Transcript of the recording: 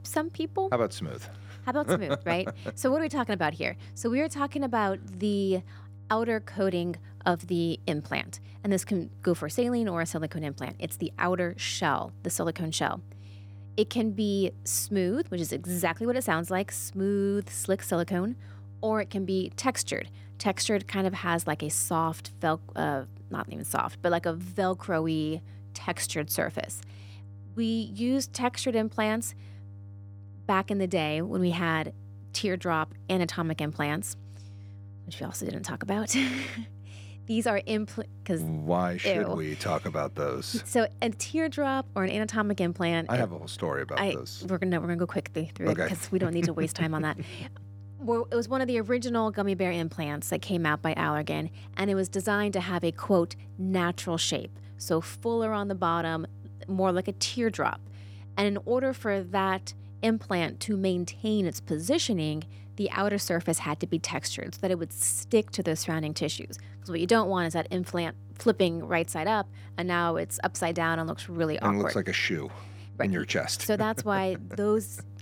some people. How about smooth? How about smooth, right? So, what are we talking about here? So, we are talking about the outer coating of the implant. And this can go for a saline or a silicone implant. It's the outer shell, the silicone shell. It can be smooth, which is exactly what it sounds like smooth, slick silicone. Or it can be textured. Textured kind of has like a soft, vel- uh, not even soft, but like a velcro y textured surface. We used textured implants back in the day when we had teardrop anatomic implants, which we also didn't talk about. These are implants, because why should ew. we talk about those? So a teardrop or an anatomic implant. I it, have a whole story about those. We're gonna, we're gonna go quickly through okay. it because we don't need to waste time on that. Well, it was one of the original gummy bear implants that came out by Allergan, and it was designed to have a quote natural shape, so fuller on the bottom, more like a teardrop. And in order for that implant to maintain its positioning, the outer surface had to be textured so that it would stick to the surrounding tissues. Because what you don't want is that implant flipping right side up, and now it's upside down and looks really awkward. And it looks like a shoe right. in your chest. So that's why those